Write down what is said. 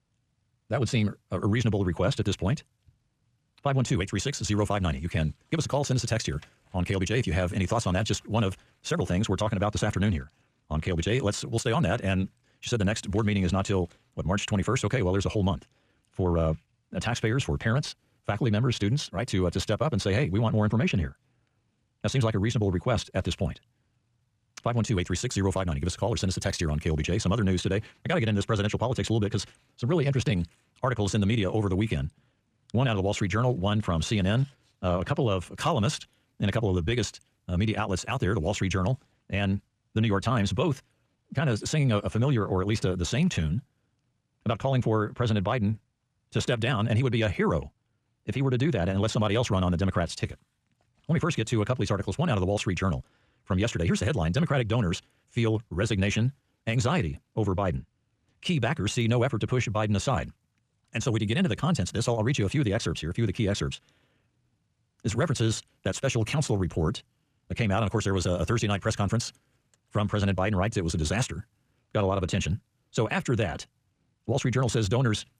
That would seem a reasonable request at this point. Five one two eight three six zero five ninety. You can. Give us a call, send us a text here on KLBJ if you have any thoughts on that. Just one of several things we're talking about this afternoon here on KLBJ. Let's we'll stay on that. And she said the next board meeting is not till what March twenty first. Okay, well there's a whole month for uh, uh, taxpayers, for parents, faculty members, students, right to, uh, to step up and say, hey, we want more information here. That seems like a reasonable request at this point. 512 836 0590. Give us a call or send us a text here on KLBJ. Some other news today. I got to get into this presidential politics a little bit because some really interesting articles in the media over the weekend. One out of the Wall Street Journal, one from CNN, uh, a couple of columnists in a couple of the biggest uh, media outlets out there, the Wall Street Journal. And the New York Times, both kind of singing a, a familiar or at least a, the same tune about calling for President Biden to step down. And he would be a hero if he were to do that and let somebody else run on the Democrats' ticket. Let me first get to a couple of these articles, one out of the Wall Street Journal from yesterday. Here's the headline Democratic Donors Feel Resignation. Anxiety over Biden. Key backers see no effort to push Biden aside, and so when you get into the contents of this, I'll, I'll read you a few of the excerpts here. A few of the key excerpts is references that special counsel report that came out, and of course there was a, a Thursday night press conference from President Biden. Right, it was a disaster, got a lot of attention. So after that wall street journal says donors